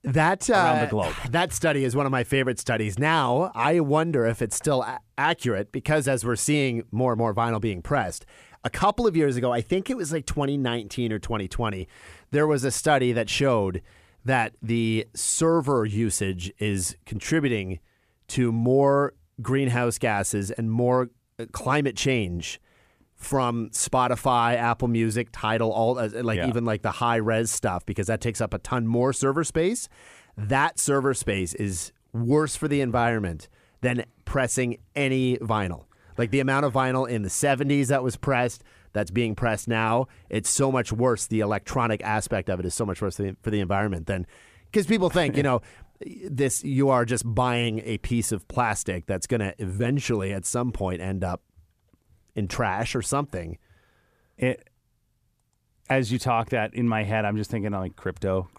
that, uh, around the globe. That study is one of my favorite studies. Now, I wonder if it's still a- accurate because as we're seeing more and more vinyl being pressed, a couple of years ago, I think it was like 2019 or 2020, there was a study that showed that the server usage is contributing to more greenhouse gases and more climate change. From Spotify, Apple Music, title all uh, like yeah. even like the high res stuff because that takes up a ton more server space. That server space is worse for the environment than pressing any vinyl. Like the amount of vinyl in the '70s that was pressed, that's being pressed now. It's so much worse. The electronic aspect of it is so much worse for the, for the environment than because people think you know this. You are just buying a piece of plastic that's going to eventually, at some point, end up. In trash or something, it, as you talk that in my head, I'm just thinking like crypto, crypto.